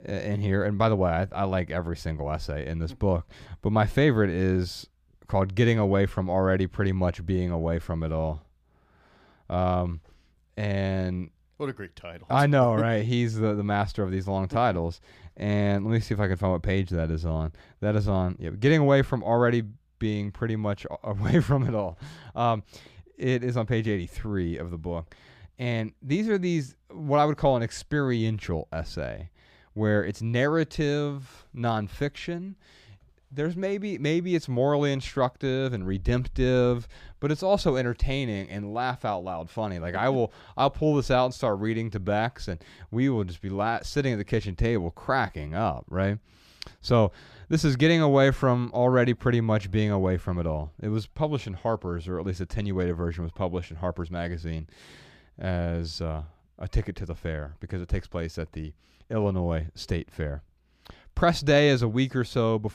in here and by the way I, I like every single essay in this book but my favorite is called getting away from already pretty much being away from it all um, and what a great title i know right he's the, the master of these long titles and let me see if i can find what page that is on that is on yeah, getting away from already being pretty much away from it all um, it is on page 83 of the book and these are these what i would call an experiential essay where it's narrative nonfiction there's maybe, maybe it's morally instructive and redemptive, but it's also entertaining and laugh out loud funny. Like I will, I'll pull this out and start reading to Bex and we will just be la- sitting at the kitchen table cracking up, right? So this is getting away from already pretty much being away from it all. It was published in Harper's or at least attenuated version was published in Harper's magazine as uh, a ticket to the fair because it takes place at the Illinois State Fair. Press day is a week or so